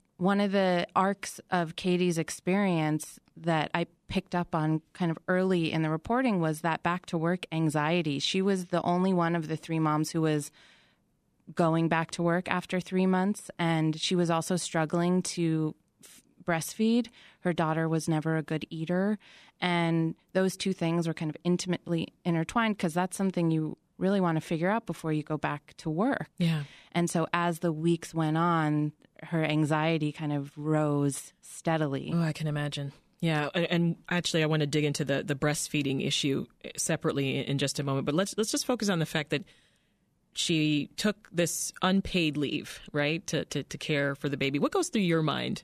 one of the arcs of Katie's experience that I picked up on kind of early in the reporting was that back to work anxiety. She was the only one of the three moms who was going back to work after three months, and she was also struggling to f- breastfeed. Her daughter was never a good eater, and those two things were kind of intimately intertwined because that's something you really want to figure out before you go back to work. Yeah. And so, as the weeks went on, her anxiety kind of rose steadily. Oh, I can imagine. Yeah, and actually, I want to dig into the, the breastfeeding issue separately in just a moment. But let's let's just focus on the fact that she took this unpaid leave, right, to, to, to care for the baby. What goes through your mind,